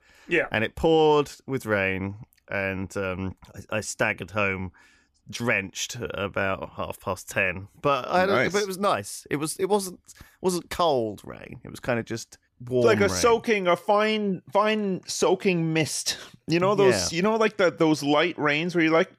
Yeah. And it poured with rain, and um, I, I staggered home, drenched, at about half past ten. But I, nice. but it was nice. It was, it wasn't, wasn't cold rain. It was kind of just. Warm like a rain. soaking a fine fine soaking mist. You know those yeah. you know like that those light rains where you're like,